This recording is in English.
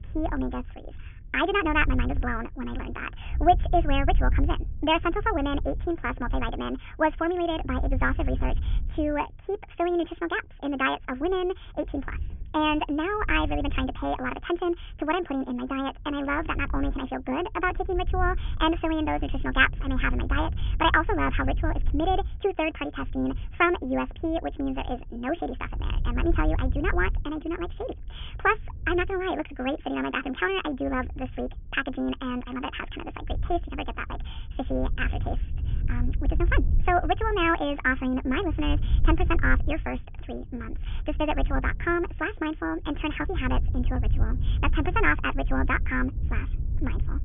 key omega-3s i did not know that my mind was blown when i learned that which is where ritual comes in their essential for women 18 plus multivitamin was formulated by exhaustive research to keep filling nutritional gaps in the diets of women 18 plus and now i've really been trying to pay a lot of attention to what i'm putting in my diet and i love that not only can i feel good about taking ritual and filling in those nutritional gaps i may have in my diet but i also love how ritual is committed to third-party testing from usp which means there is no shady stuff in there and let me tell you i do not want and i do not like shady plus i'm not gonna lie it looks great sitting on my bathroom counter i do love the sleek packaging and i love that it has kind of this like great taste you never get that like fishy aftertaste um, which is no fun so ritual now is offering my listeners 10% off your first three months just visit ritual.com slash mindful and turn healthy habits into a ritual that's 10% off at ritual.com slash mindful